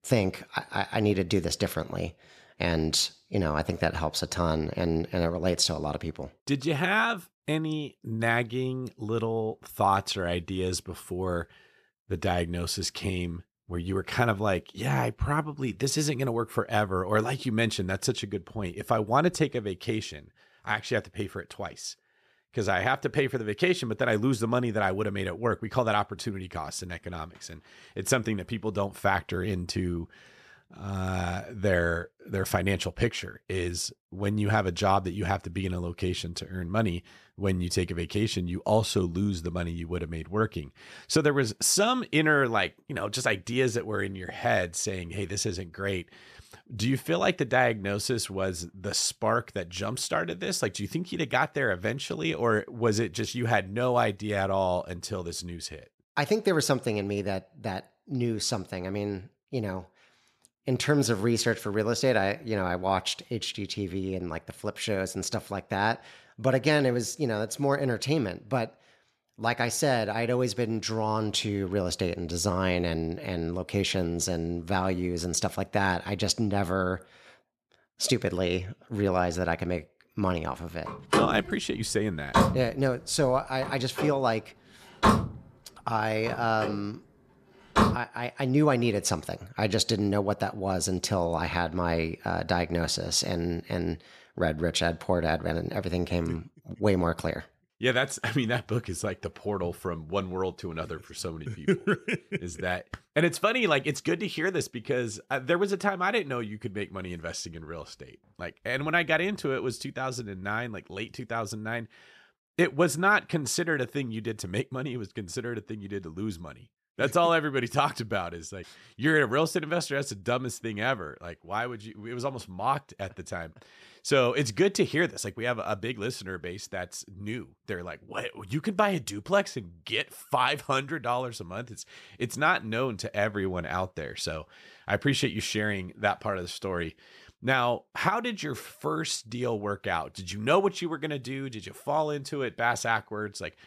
Think I, I need to do this differently. And, you know, I think that helps a ton and, and it relates to a lot of people. Did you have any nagging little thoughts or ideas before the diagnosis came where you were kind of like, yeah, I probably, this isn't going to work forever. Or, like you mentioned, that's such a good point. If I want to take a vacation, I actually have to pay for it twice. 'Cause I have to pay for the vacation, but then I lose the money that I would have made at work. We call that opportunity costs in economics and it's something that people don't factor into uh, their their financial picture is when you have a job that you have to be in a location to earn money when you take a vacation you also lose the money you would have made working so there was some inner like you know just ideas that were in your head saying hey this isn't great do you feel like the diagnosis was the spark that jump started this like do you think you'd have got there eventually or was it just you had no idea at all until this news hit i think there was something in me that that knew something i mean you know in terms of research for real estate, I you know, I watched HGTV and like the flip shows and stuff like that. But again, it was, you know, it's more entertainment. But like I said, I'd always been drawn to real estate and design and and locations and values and stuff like that. I just never stupidly realized that I could make money off of it. No, I appreciate you saying that. Yeah. No, so I I just feel like I um I, I knew I needed something. I just didn't know what that was until I had my uh, diagnosis and, and read Rich Dad, Poor Dad, and everything came way more clear. Yeah, that's, I mean, that book is like the portal from one world to another for so many people is that, and it's funny, like, it's good to hear this because uh, there was a time I didn't know you could make money investing in real estate. Like, and when I got into it, it was 2009, like late 2009. It was not considered a thing you did to make money. It was considered a thing you did to lose money. That's all everybody talked about is like you're a real estate investor, that's the dumbest thing ever. Like why would you it was almost mocked at the time. So, it's good to hear this. Like we have a big listener base that's new. They're like, "What? You can buy a duplex and get $500 a month?" It's it's not known to everyone out there. So, I appreciate you sharing that part of the story. Now, how did your first deal work out? Did you know what you were going to do? Did you fall into it backwards like